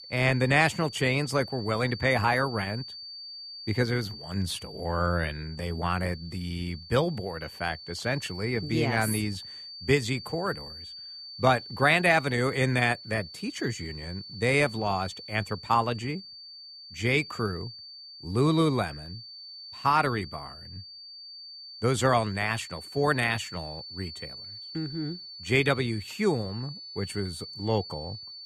And the national chains like were willing to pay higher rent because it was one store and they wanted the billboard effect essentially of being yes. on these busy corridors. But Grand Avenue in that, that teachers union, they have lost Anthropology, J. Crew, Lululemon, Pottery Barn. Those are all national, four national retailers. Mm-hmm. J.W. Hume, which was local,